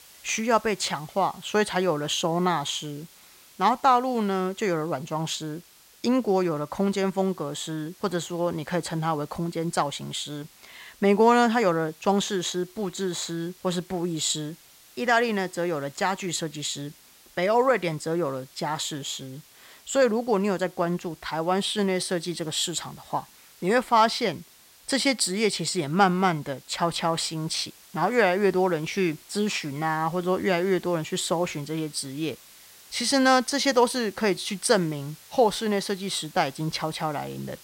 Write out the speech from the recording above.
需要被强化，所以才有了收纳师。然后大陆呢就有了软装师，英国有了空间风格师，或者说你可以称它为空间造型师。美国呢，它有了装饰师、布置师或是布艺师。意大利呢，则有了家具设计师。北欧瑞典则有了家事师，所以如果你有在关注台湾室内设计这个市场的话，你会发现这些职业其实也慢慢的悄悄兴起，然后越来越多人去咨询啊，或者说越来越多人去搜寻这些职业。其实呢，这些都是可以去证明后室内设计时代已经悄悄来临